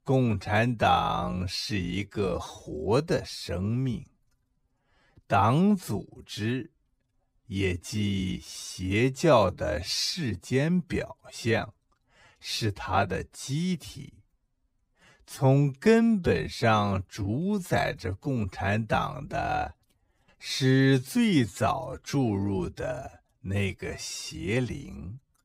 共产党是一个活的生命，党组织。也即邪教的世间表象，是他的机体；从根本上主宰着共产党的，是最早注入的那个邪灵